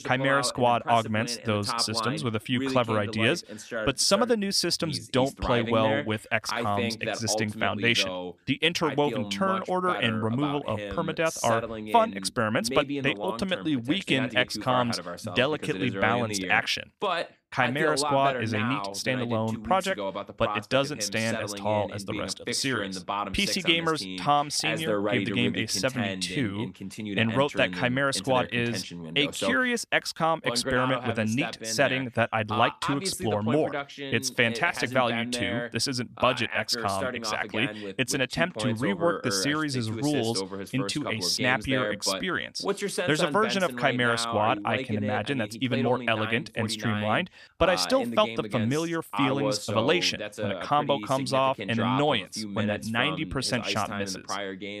Chimera Squad augments those systems with a few clever ideas, but some of the new systems don't play well with XCOM's existing foundation. The interwoven turn order and removal of permadeath are fun experiments, but they ultimately weaken XCOM's delicately balanced action. Chimera Squad is a neat standalone project. But it doesn't stand as tall as the rest of the series. PC Gamer's Tom Sr. gave the game a 72 and wrote that Chimera Squad is a curious XCOM experiment with a neat setting that I'd like to explore more. It's fantastic value too. This isn't budget XCOM exactly. It's an attempt to rework the series' rules into a snappier experience. There's a version of Chimera Squad I can imagine that's even more elegant and streamlined, but I still felt the familiar feelings of elation when a combo comes off and annoyance when that 90% shot misses.